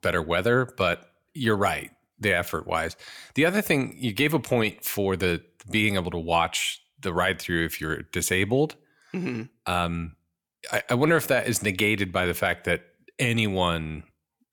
better weather but you're right the effort wise the other thing you gave a point for the, the being able to watch the ride through if you're disabled mm-hmm. um, I, I wonder if that is negated by the fact that anyone